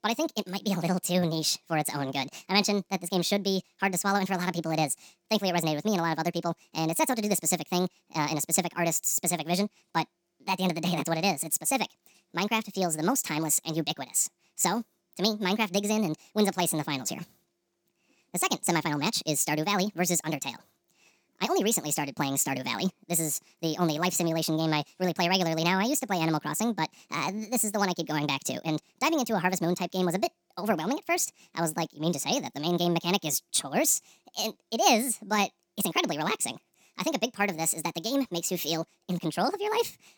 but I think it might be a little too niche for its own good. I mentioned that this game should be hard to swallow, and for a lot of people, it is. Thankfully, it resonated with me and a lot of other people, and it sets out to do this specific thing uh, in a specific artist's specific vision. But at the end of the day, that's what it is. It's specific. Minecraft feels the most timeless and ubiquitous. So, to me, Minecraft digs in and wins a place in the finals here. The second semi final match is Stardew Valley versus Undertale. I only recently started playing Stardew Valley. This is. The only life simulation game I really play regularly now. I used to play Animal Crossing, but uh, th- this is the one I keep going back to. And diving into a Harvest Moon type game was a bit overwhelming at first. I was like, You mean to say that the main game mechanic is chores? And it is, but it's incredibly relaxing. I think a big part of this is that the game makes you feel. In control of your life?